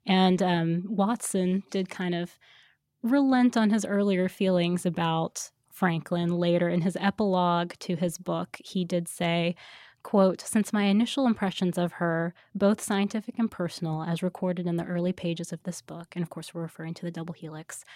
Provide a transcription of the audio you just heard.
and um, watson did kind of relent on his earlier feelings about franklin later in his epilogue to his book he did say quote since my initial impressions of her both scientific and personal as recorded in the early pages of this book and of course we're referring to the double helix